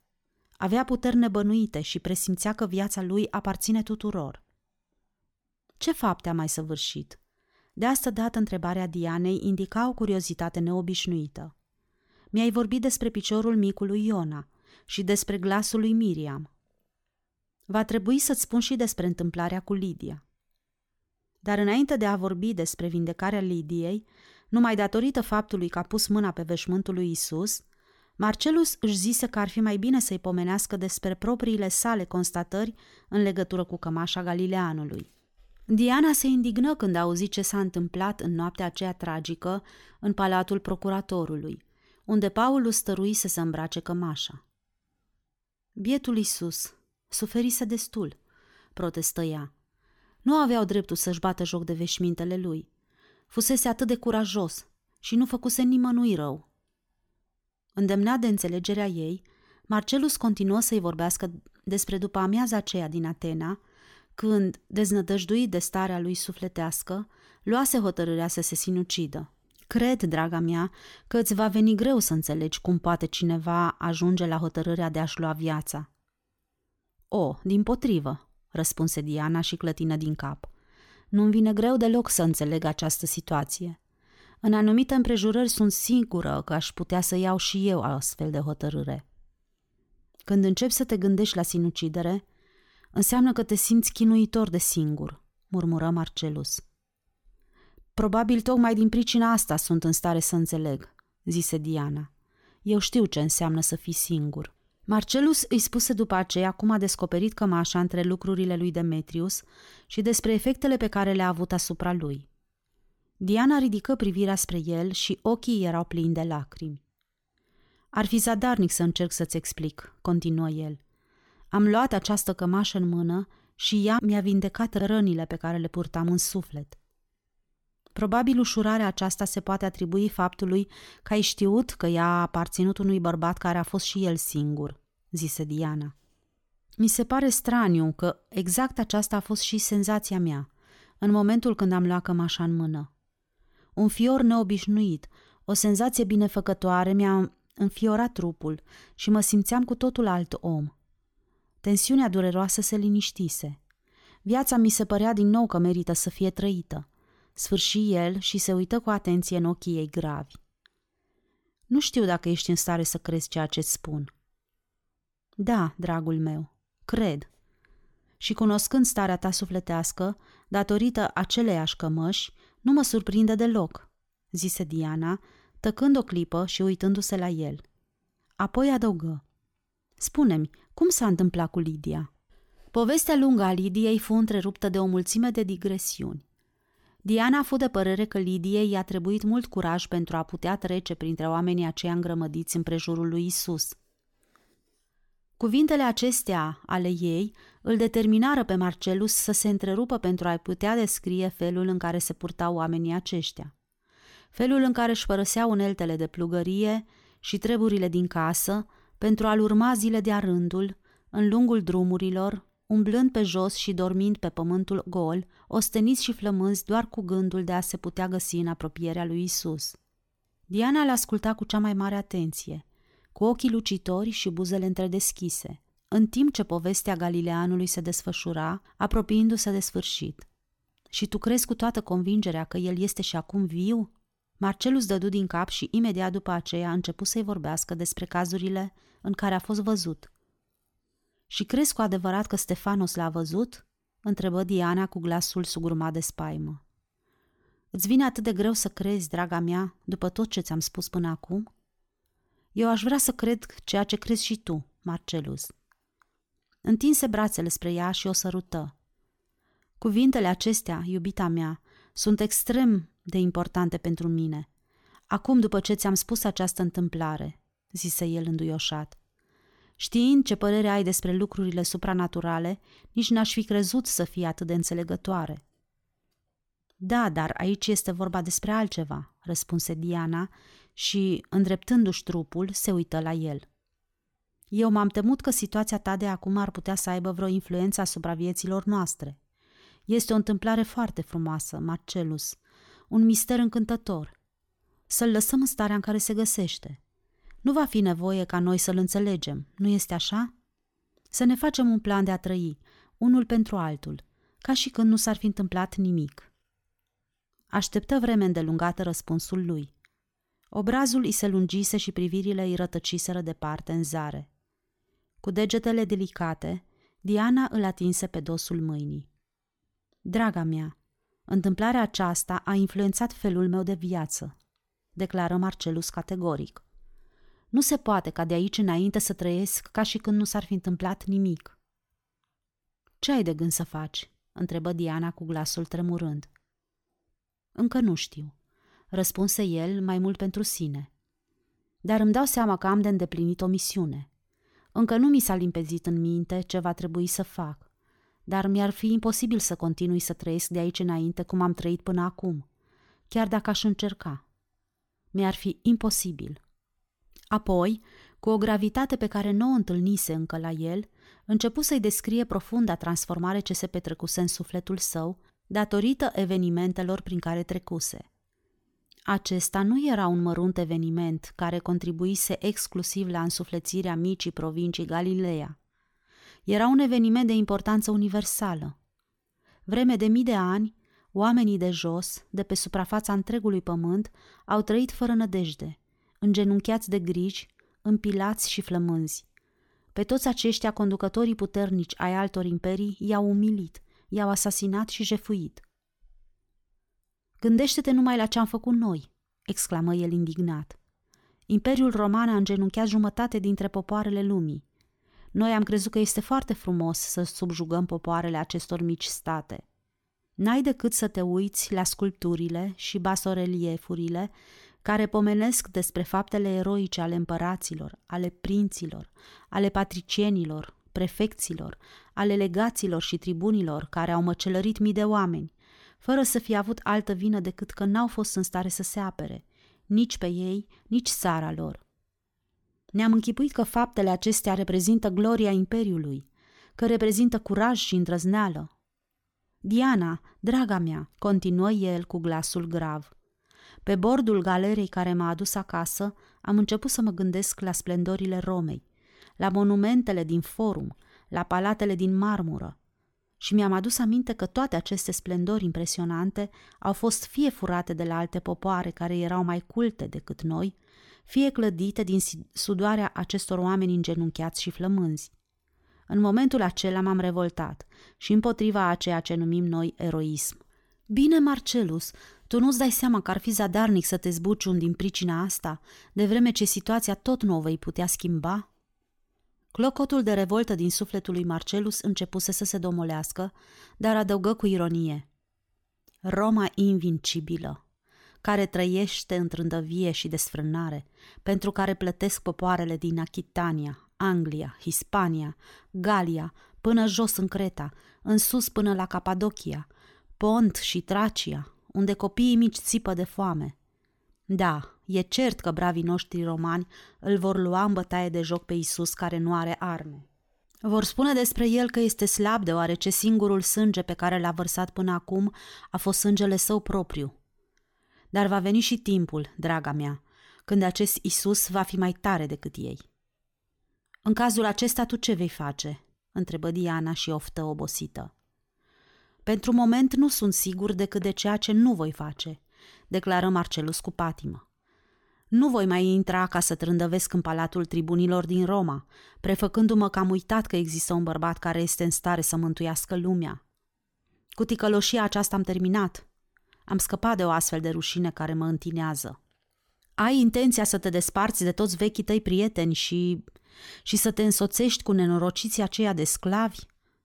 Avea puteri nebănuite și presimțea că viața lui aparține tuturor. Ce fapte a mai săvârșit? De asta dată întrebarea Dianei indica o curiozitate neobișnuită. Mi-ai vorbit despre piciorul micului Iona, și despre glasul lui Miriam. Va trebui să-ți spun și despre întâmplarea cu Lidia. Dar înainte de a vorbi despre vindecarea Lidiei, numai datorită faptului că a pus mâna pe veșmântul lui Isus, Marcelus își zise că ar fi mai bine să-i pomenească despre propriile sale constatări în legătură cu cămașa Galileanului. Diana se indignă când auzi ce s-a întâmplat în noaptea aceea tragică în palatul procuratorului, unde Paulus stăruise să îmbrace cămașa. Bietul Isus suferise destul, protestă ea. Nu aveau dreptul să-și bată joc de veșmintele lui. Fusese atât de curajos și nu făcuse nimănui rău. Îndemnat de înțelegerea ei, Marcelus continua să-i vorbească despre după-amiaza aceea din Atena, când, deznădăjduit de starea lui sufletească, luase hotărârea să se sinucidă. Cred, draga mea, că îți va veni greu să înțelegi cum poate cineva ajunge la hotărârea de a-și lua viața. O, din potrivă, răspunse Diana și clătină din cap. Nu-mi vine greu deloc să înțeleg această situație. În anumite împrejurări sunt sigură că aș putea să iau și eu astfel de hotărâre. Când începi să te gândești la sinucidere, înseamnă că te simți chinuitor de singur, murmură Marcelus. Probabil tocmai din pricina asta sunt în stare să înțeleg, zise Diana. Eu știu ce înseamnă să fii singur. Marcelus îi spuse după aceea cum a descoperit cămașa între lucrurile lui Demetrius și despre efectele pe care le-a avut asupra lui. Diana ridică privirea spre el și ochii erau plini de lacrimi. Ar fi zadarnic să încerc să-ți explic, continuă el. Am luat această cămașă în mână și ea mi-a vindecat rănile pe care le purtam în suflet. Probabil ușurarea aceasta se poate atribui faptului că ai știut că ea a aparținut unui bărbat care a fost și el singur, zise Diana. Mi se pare straniu că exact aceasta a fost și senzația mea, în momentul când am luat cămașa în mână. Un fior neobișnuit, o senzație binefăcătoare mi-a înfiorat trupul și mă simțeam cu totul alt om. Tensiunea dureroasă se liniștise. Viața mi se părea din nou că merită să fie trăită sfârși el și se uită cu atenție în ochii ei gravi. Nu știu dacă ești în stare să crezi ceea ce spun. Da, dragul meu, cred. Și cunoscând starea ta sufletească, datorită aceleiași cămăși, nu mă surprinde deloc, zise Diana, tăcând o clipă și uitându-se la el. Apoi adăugă. Spune-mi, cum s-a întâmplat cu Lydia? Povestea lungă a Lidiei fu întreruptă de o mulțime de digresiuni. Diana a fost de părere că Lidie i-a trebuit mult curaj pentru a putea trece printre oamenii aceia îngrămădiți în prejurul lui Isus. Cuvintele acestea ale ei îl determinară pe Marcelus să se întrerupă pentru a-i putea descrie felul în care se purtau oamenii aceștia. Felul în care își părăseau uneltele de plugărie și treburile din casă pentru a-l urma zile de-a rândul, în lungul drumurilor, umblând pe jos și dormind pe pământul gol, ostenit și flămânzi doar cu gândul de a se putea găsi în apropierea lui Isus. Diana l-a asculta cu cea mai mare atenție, cu ochii lucitori și buzele întredeschise, în timp ce povestea Galileanului se desfășura, apropiindu-se de sfârșit. Și tu crezi cu toată convingerea că el este și acum viu? Marcelus dădu din cap și imediat după aceea a început să-i vorbească despre cazurile în care a fost văzut. Și crezi cu adevărat că Stefanos l-a văzut? Întrebă Diana cu glasul sugurmat de spaimă. Îți vine atât de greu să crezi, draga mea, după tot ce ți-am spus până acum? Eu aș vrea să cred ceea ce crezi și tu, Marcelus. Întinse brațele spre ea și o sărută. Cuvintele acestea, iubita mea, sunt extrem de importante pentru mine. Acum, după ce ți-am spus această întâmplare, zise el înduioșat, Știind ce părere ai despre lucrurile supranaturale, nici n-aș fi crezut să fie atât de înțelegătoare. Da, dar aici este vorba despre altceva, răspunse Diana, și, îndreptându-și trupul, se uită la el. Eu m-am temut că situația ta de acum ar putea să aibă vreo influență asupra vieților noastre. Este o întâmplare foarte frumoasă, Marcelus, un mister încântător. Să-l lăsăm în starea în care se găsește. Nu va fi nevoie ca noi să-l înțelegem, nu este așa? Să ne facem un plan de a trăi, unul pentru altul, ca și când nu s-ar fi întâmplat nimic. Așteptă vreme îndelungată răspunsul lui. Obrazul îi se lungise și privirile îi rătăciseră departe în zare. Cu degetele delicate, Diana îl atinse pe dosul mâinii. Draga mea, întâmplarea aceasta a influențat felul meu de viață, declară Marcelus categoric. Nu se poate ca de aici înainte să trăiesc ca și când nu s-ar fi întâmplat nimic. Ce ai de gând să faci? întrebă Diana cu glasul tremurând. Încă nu știu, răspunse el mai mult pentru sine. Dar îmi dau seama că am de îndeplinit o misiune. Încă nu mi s-a limpezit în minte ce va trebui să fac, dar mi-ar fi imposibil să continui să trăiesc de aici înainte cum am trăit până acum, chiar dacă aș încerca. Mi-ar fi imposibil. Apoi, cu o gravitate pe care nu o întâlnise încă la el, începu să-i descrie profunda transformare ce se petrecuse în sufletul său, datorită evenimentelor prin care trecuse. Acesta nu era un mărunt eveniment care contribuise exclusiv la însuflețirea micii provincii Galileea. Era un eveniment de importanță universală. Vreme de mii de ani, oamenii de jos, de pe suprafața întregului pământ, au trăit fără nădejde, îngenunchiați de griji, împilați și flămânzi. Pe toți aceștia, conducătorii puternici ai altor imperii, i-au umilit, i-au asasinat și jefuit. Gândește-te numai la ce am făcut noi! exclamă el indignat. Imperiul roman a îngenuncheat jumătate dintre popoarele lumii. Noi am crezut că este foarte frumos să subjugăm popoarele acestor mici state. N-ai decât să te uiți la sculpturile și basoreliefurile care pomenesc despre faptele eroice ale împăraților, ale prinților, ale patricienilor, prefecților, ale legaților și tribunilor care au măcelărit mii de oameni, fără să fie avut altă vină decât că n-au fost în stare să se apere, nici pe ei, nici țara lor. Ne-am închipuit că faptele acestea reprezintă gloria Imperiului, că reprezintă curaj și îndrăzneală. Diana, draga mea, continuă el cu glasul grav. Pe bordul galeriei care m-a adus acasă, am început să mă gândesc la splendorile Romei, la monumentele din forum, la palatele din marmură, și mi-am adus aminte că toate aceste splendori impresionante au fost fie furate de la alte popoare care erau mai culte decât noi, fie clădite din sudoarea acestor oameni îngenunchiați și flămânzi. În momentul acela m-am revoltat și împotriva aceea ce numim noi eroism. Bine, Marcelus! Tu nu-ți dai seama că ar fi zadarnic să te zbuci un din pricina asta, de vreme ce situația tot nu o vei putea schimba? Clocotul de revoltă din sufletul lui Marcelus începuse să se domolească, dar adăugă cu ironie. Roma invincibilă care trăiește într vie și desfrânare, pentru care plătesc popoarele din Achitania, Anglia, Hispania, Galia, până jos în Creta, în sus până la Capadocia, Pont și Tracia, unde copiii mici țipă de foame. Da, e cert că bravii noștri romani îl vor lua în bătaie de joc pe Isus care nu are arme. Vor spune despre el că este slab deoarece singurul sânge pe care l-a vărsat până acum a fost sângele său propriu. Dar va veni și timpul, draga mea, când acest Isus va fi mai tare decât ei. În cazul acesta tu ce vei face? întrebă Diana și oftă obosită. Pentru moment nu sunt sigur decât de ceea ce nu voi face, declară Marcelus cu patimă. Nu voi mai intra ca să trândăvesc în palatul tribunilor din Roma, prefăcându-mă că am uitat că există un bărbat care este în stare să mântuiască lumea. Cu ticăloșia aceasta am terminat. Am scăpat de o astfel de rușine care mă întinează. Ai intenția să te desparți de toți vechii tăi prieteni și... și să te însoțești cu nenorociția aceea de sclavi?